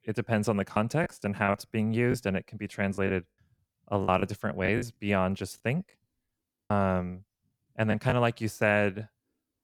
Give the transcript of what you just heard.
it depends on the context and how it's being used, and it can be translated a lot of different ways beyond just think um and then kind of like you said